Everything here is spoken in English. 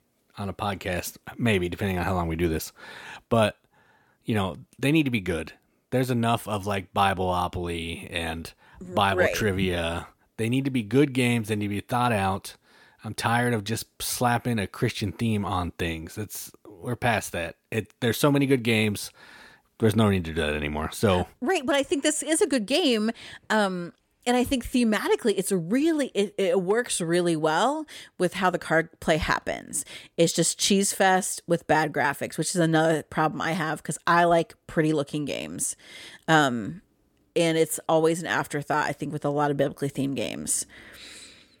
on a podcast maybe depending on how long we do this but you know they need to be good there's enough of like bibleopoly and bible right. trivia they need to be good games they need to be thought out I'm tired of just slapping a Christian theme on things. It's we're past that. It, there's so many good games. There's no need to do that anymore. So right, but I think this is a good game, um, and I think thematically it's really it, it works really well with how the card play happens. It's just cheese fest with bad graphics, which is another problem I have because I like pretty looking games, um, and it's always an afterthought I think with a lot of biblically themed games.